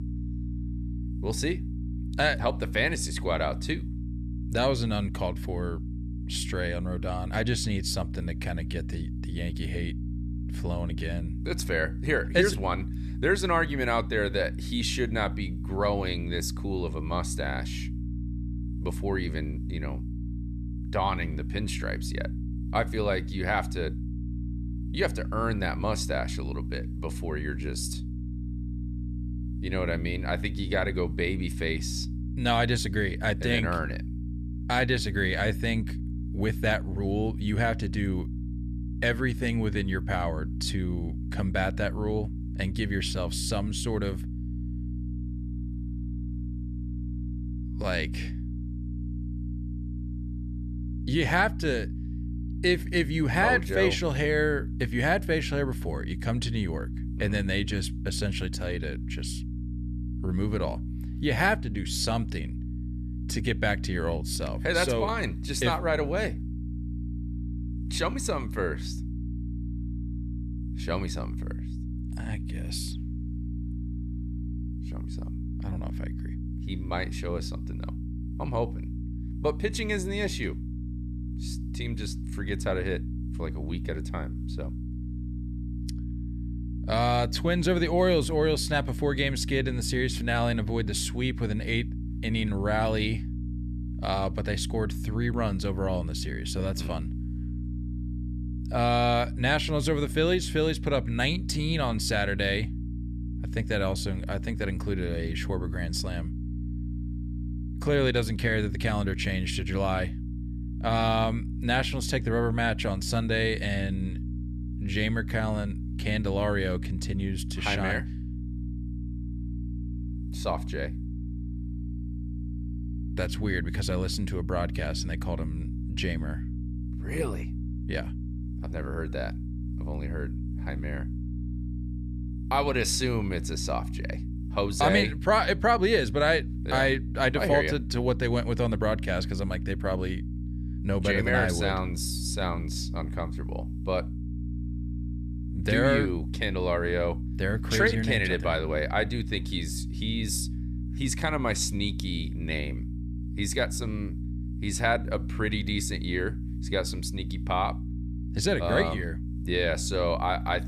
We'll see. Uh, Help the fantasy squad out too. That was an uncalled for stray on Rodon. I just need something to kind of get the the Yankee hate flowing again. That's fair. Here, here's it's, one. There's an argument out there that he should not be growing this cool of a mustache before even you know donning the pinstripes yet. I feel like you have to you have to earn that mustache a little bit before you're just. You know what I mean? I think you got to go baby face. No, I disagree. I think earn it. I disagree. I think with that rule, you have to do everything within your power to combat that rule and give yourself some sort of like. You have to if if you had Mojo. facial hair, if you had facial hair before you come to New York, mm-hmm. and then they just essentially tell you to just. Remove it all. You have to do something to get back to your old self. Hey, that's so fine. Just if, not right away. Show me something first. Show me something first. I guess. Show me something. I don't know if I agree. He might show us something, though. I'm hoping. But pitching isn't the issue. This team just forgets how to hit for like a week at a time. So. Uh Twins over the Orioles. Orioles snap a four-game skid in the series finale and avoid the sweep with an eight inning rally. Uh, but they scored three runs overall in the series, so that's mm-hmm. fun. Uh Nationals over the Phillies. Phillies put up 19 on Saturday. I think that also I think that included a Schwarber Grand Slam. Clearly doesn't care that the calendar changed to July. Um Nationals take the rubber match on Sunday and Jamer Callan. Candelario continues to shine. Soft J. That's weird because I listened to a broadcast and they called him Jamer. Really? Yeah. I've never heard that. I've only heard hi I would assume it's a Soft J. Jose. I mean, it, pro- it probably is, but I yeah. I, I defaulted oh, to, to what they went with on the broadcast cuz I'm like they probably nobody Jamer sounds sounds uncomfortable, but there do you are, Candelario? crazy candidate, by the way. I do think he's he's he's kind of my sneaky name. He's got some. He's had a pretty decent year. He's got some sneaky pop. He's had a great um, year. Yeah, so I I